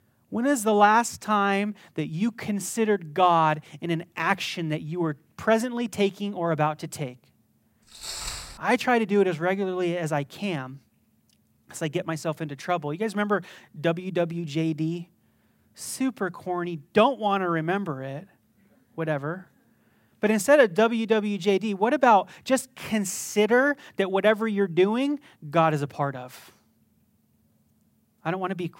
when is the last time that you considered god in an action that you were presently taking or about to take i try to do it as regularly as i can as i get myself into trouble you guys remember w w j d super corny don't want to remember it whatever but instead of WWJD, what about just consider that whatever you're doing, God is a part of? I don't want to be